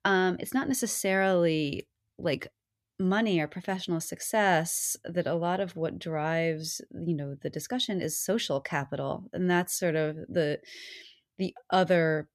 um, it's not necessarily like. Money or professional success—that a lot of what drives, you know, the discussion is social capital, and that's sort of the the other,